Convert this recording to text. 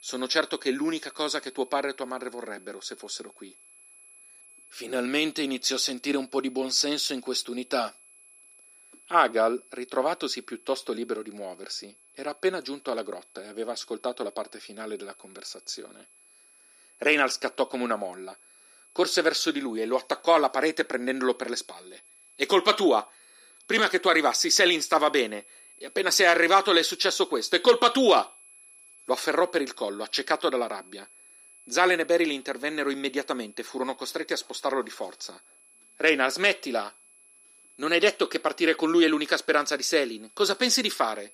Sono certo che è l'unica cosa che tuo padre e tua madre vorrebbero se fossero qui. Finalmente iniziò a sentire un po' di buon senso in quest'unità. Agal, ritrovatosi piuttosto libero di muoversi, era appena giunto alla grotta e aveva ascoltato la parte finale della conversazione. Reynal scattò come una molla. Corse verso di lui e lo attaccò alla parete prendendolo per le spalle. È colpa tua? Prima che tu arrivassi, Selin stava bene e appena sei arrivato le è successo questo. È colpa tua? Lo afferrò per il collo accecato dalla rabbia. Zalen e Beryl intervennero immediatamente e furono costretti a spostarlo di forza. Reynald, smettila! Non hai detto che partire con lui è l'unica speranza di Selin? Cosa pensi di fare?